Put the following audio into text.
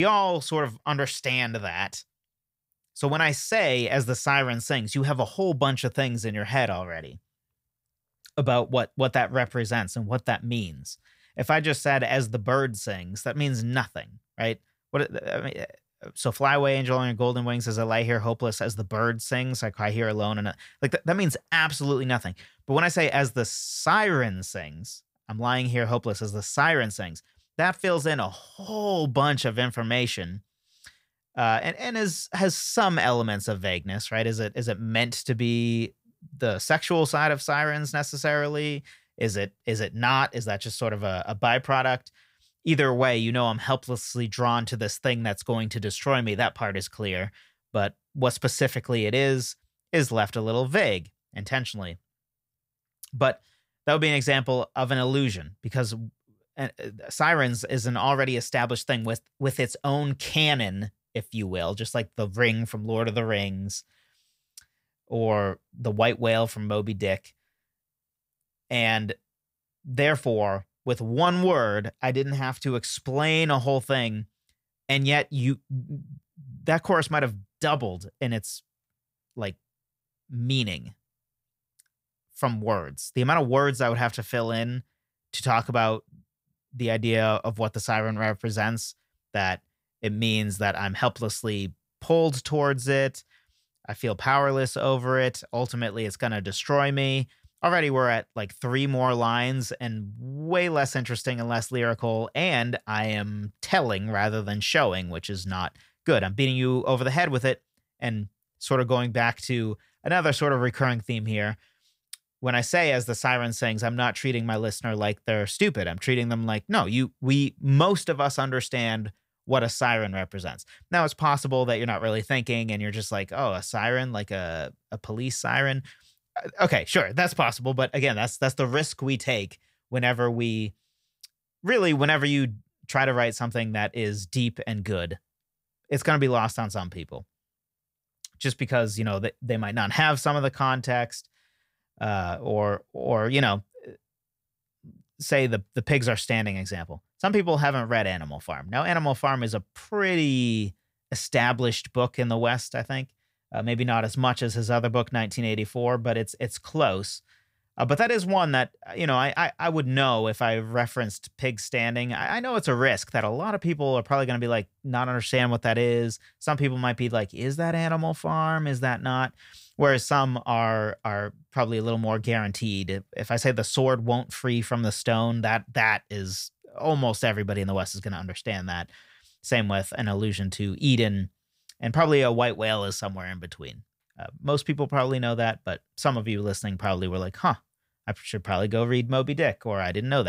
all sort of understand that. So when I say, "As the siren sings," you have a whole bunch of things in your head already about what, what that represents and what that means. If I just said, "As the bird sings," that means nothing, right? What, I mean, so fly away, angel on your golden wings, as I lie here hopeless. As the bird sings, I cry here alone, and like that, that means absolutely nothing. But when I say, "As the siren sings," I'm lying here hopeless. As the siren sings. That fills in a whole bunch of information. Uh and, and is has some elements of vagueness, right? Is it is it meant to be the sexual side of sirens necessarily? Is it is it not? Is that just sort of a, a byproduct? Either way, you know I'm helplessly drawn to this thing that's going to destroy me. That part is clear. But what specifically it is is left a little vague intentionally. But that would be an example of an illusion, because and uh, Sirens is an already established thing with with its own canon, if you will, just like the ring from Lord of the Rings, or the white whale from Moby Dick, and therefore, with one word, I didn't have to explain a whole thing, and yet you, that chorus might have doubled in its like meaning from words. The amount of words I would have to fill in to talk about. The idea of what the siren represents, that it means that I'm helplessly pulled towards it. I feel powerless over it. Ultimately, it's going to destroy me. Already, we're at like three more lines and way less interesting and less lyrical. And I am telling rather than showing, which is not good. I'm beating you over the head with it and sort of going back to another sort of recurring theme here when i say as the siren sings i'm not treating my listener like they're stupid i'm treating them like no you we most of us understand what a siren represents now it's possible that you're not really thinking and you're just like oh a siren like a a police siren okay sure that's possible but again that's that's the risk we take whenever we really whenever you try to write something that is deep and good it's going to be lost on some people just because you know they might not have some of the context uh, or or you know say the the pigs are standing example some people haven't read animal farm now animal farm is a pretty established book in the west I think uh, maybe not as much as his other book 1984 but it's it's close uh, but that is one that you know I I, I would know if I referenced pig standing I, I know it's a risk that a lot of people are probably going to be like not understand what that is some people might be like is that animal farm is that not Whereas some are, are probably a little more guaranteed. If I say the sword won't free from the stone, that that is almost everybody in the West is going to understand that. Same with an allusion to Eden, and probably a white whale is somewhere in between. Uh, most people probably know that, but some of you listening probably were like, "Huh, I should probably go read Moby Dick," or "I didn't know